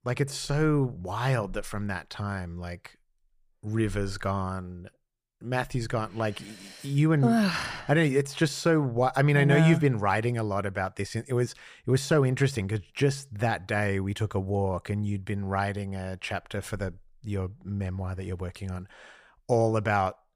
like it's so wild that from that time like River's gone Matthew's gone like you and Ugh. I don't. Know, it's just so. I mean, I know yeah. you've been writing a lot about this. It was it was so interesting because just that day we took a walk and you'd been writing a chapter for the your memoir that you're working on, all about